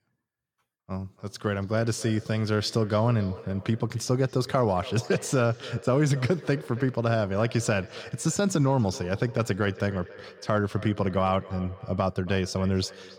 well, that's great. I'm glad to see things are still going and, and people can still get those car washes. It's uh it's always a good thing for people to have. Like you said, it's a sense of normalcy. I think that's a great thing where it's harder for people to go out and about their day so when there's